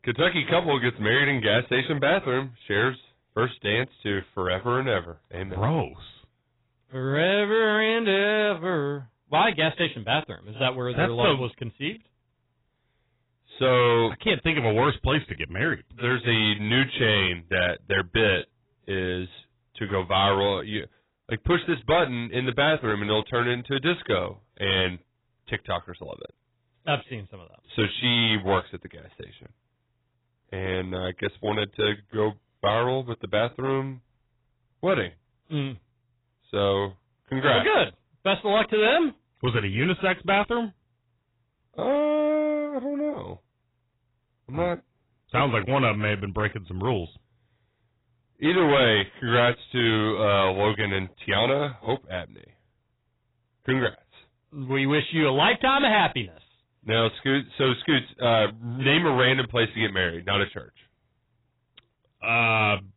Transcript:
Kentucky couple gets married in gas station bathroom. Shares first dance to Forever and Ever. Amen. Gross. Forever and ever. Why gas station bathroom? Is that where their That's love the- was conceived? So I can't think of a worse place to get married. There's a new chain that their bit is to go viral. You, like push this button in the bathroom and it'll turn into a disco, and TikTokers love it. I've seen some of that. So she works at the gas station, and I guess wanted to go viral with the bathroom wedding. Mm. So congrats. Oh, good. Best of luck to them. Was it a unisex bathroom? Uh. I don't know. I'm not. Sounds I like one of them may have been breaking some rules. Either way, congrats to uh, Logan and Tiana Hope Abney. Congrats. We wish you a lifetime of happiness. Now, scoot so Scoots, uh, name a random place to get married, not a church. uh